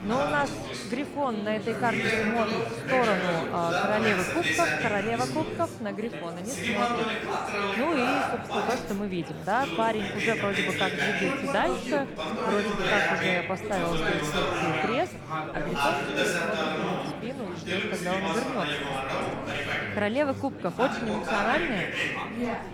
Но у нас Грифон на этой карте смотрит в сторону э, Королевы Кубков, Королева Кубков на Грифона не смотрит. Ну и, собственно, то, что мы видим, да, парень уже вроде бы как двигается дальше, вроде бы как уже поставил здесь точку и крест, а Грифон все еще смотрит ему в спину и ждет, когда он обернется. Королева кубков очень эмоциональная,